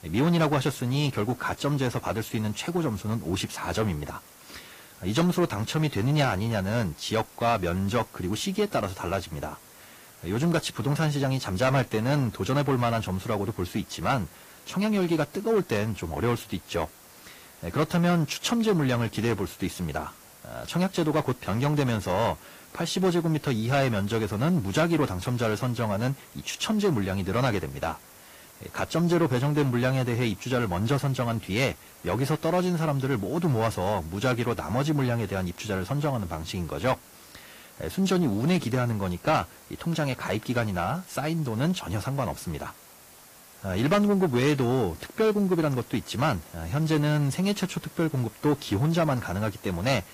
미혼이라고 하셨으니 결국 가점제에서 받을 수 있는 최고 점수는 54점입니다. 이 점수로 당첨이 되느냐 아니냐는 지역과 면적 그리고 시기에 따라서 달라집니다. 요즘 같이 부동산 시장이 잠잠할 때는 도전해 볼 만한 점수라고도 볼수 있지만 청약 열기가 뜨거울 땐좀 어려울 수도 있죠. 그렇다면 추첨제 물량을 기대해 볼 수도 있습니다. 청약제도가 곧 변경되면서 85제곱미터 이하의 면적에서는 무작위로 당첨자를 선정하는 이 추첨제 물량이 늘어나게 됩니다. 가점제로 배정된 물량에 대해 입주자를 먼저 선정한 뒤에 여기서 떨어진 사람들을 모두 모아서 무작위로 나머지 물량에 대한 입주자를 선정하는 방식인 거죠. 순전히 운에 기대하는 거니까 이 통장의 가입 기간이나 사인 돈은 전혀 상관없습니다. 일반 공급 외에도 특별 공급이라는 것도 있지만 현재는 생애 최초 특별 공급도 기혼자만 가능하기 때문에